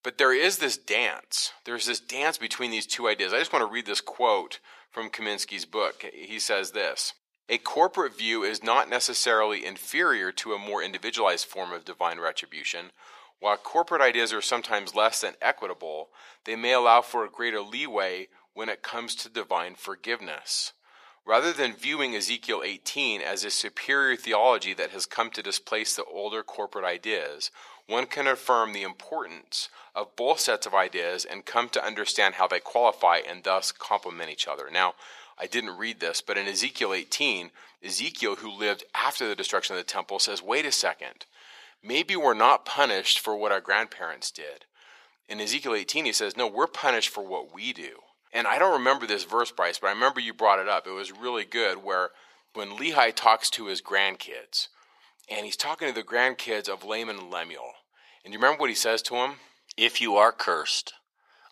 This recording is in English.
But there is this dance. There's this dance between these two ideas. I just want to read this quote from Kaminsky's book. He says this. A corporate view is not necessarily inferior to a more individualized form of divine retribution. While corporate ideas are sometimes less than equitable, they may allow for a greater leeway when it comes to divine forgiveness. Rather than viewing Ezekiel 18 as a superior theology that has come to displace the older corporate ideas, one can affirm the importance of both sets of ideas and come to understand how they qualify and thus complement each other. Now, I didn't read this, but in Ezekiel eighteen, Ezekiel, who lived after the destruction of the temple, says, "Wait a second, maybe we're not punished for what our grandparents did." In Ezekiel eighteen, he says, "No, we're punished for what we do." And I don't remember this verse, Bryce, but I remember you brought it up. It was really good. Where when Lehi talks to his grandkids, and he's talking to the grandkids of Laman and Lemuel, and you remember what he says to him: "If you are cursed."